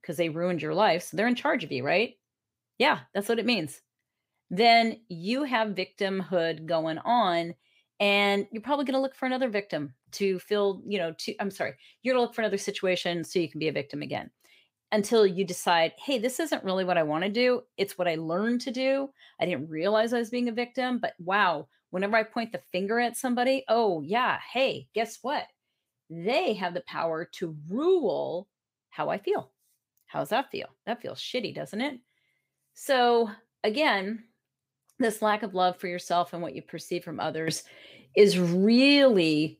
they ruined your life, so they're in charge of you, right? Yeah, that's what it means. Then you have victimhood going on. And you're probably going to look for another victim to feel, you know, to, I'm sorry, you're going to look for another situation so you can be a victim again until you decide, hey, this isn't really what I want to do. It's what I learned to do. I didn't realize I was being a victim, but wow, whenever I point the finger at somebody, oh, yeah, hey, guess what? They have the power to rule how I feel. How's that feel? That feels shitty, doesn't it? So again, this lack of love for yourself and what you perceive from others is really